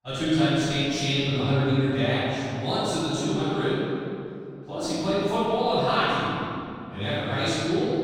a two-time state champ in the hundred meter dash once in the two hundred plus he played football and hockey and after high school